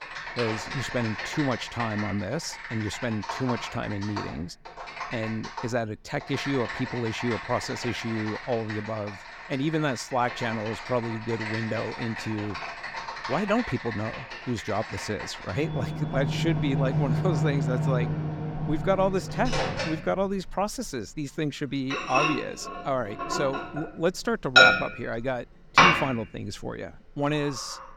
because you're spending too much time on this and you're spending too much time in meetings and is that a tech issue a people issue a process issue all of the above and even that slack channel is probably a good window into why don't people know whose job this is right like that should be like one of those things that's like we've got all this tech we've got all these processes these things should be obvious all right so l- let's start to wrap up here i got two final things for you one is